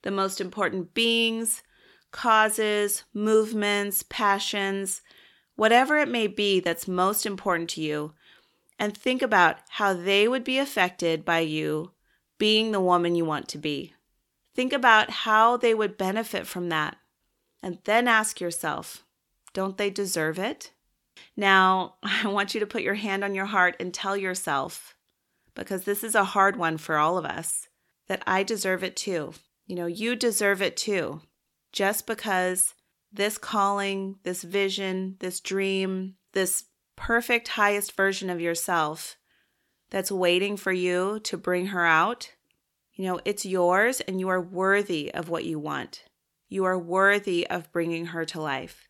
the most important beings. Causes, movements, passions, whatever it may be that's most important to you, and think about how they would be affected by you being the woman you want to be. Think about how they would benefit from that, and then ask yourself don't they deserve it? Now, I want you to put your hand on your heart and tell yourself, because this is a hard one for all of us, that I deserve it too. You know, you deserve it too. Just because this calling, this vision, this dream, this perfect, highest version of yourself that's waiting for you to bring her out, you know, it's yours and you are worthy of what you want. You are worthy of bringing her to life.